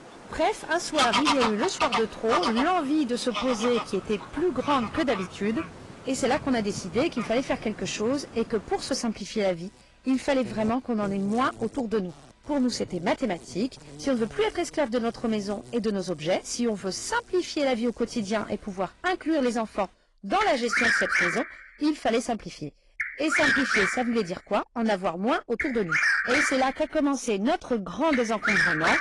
Bref, un soir, il y a eu le soir de trop, l'envie de se poser qui était plus grande que d'habitude. Et c'est là qu'on a décidé qu'il fallait faire quelque chose et que pour se simplifier la vie, il fallait vraiment qu'on en ait moins autour de nous. Pour nous, c'était mathématique. Si on ne veut plus être esclave de notre maison et de nos objets, si on veut simplifier la vie au quotidien et pouvoir inclure les enfants dans la gestion de cette maison, il fallait simplifier. Et simplifier, ça voulait dire quoi En avoir moins autour de nous. Et c'est là qu'a commencé notre grand désencombrement,